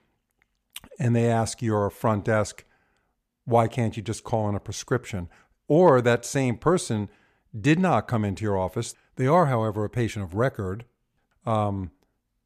and they ask your front desk, Why can't you just call on a prescription? Or that same person, did not come into your office. They are, however, a patient of record, um,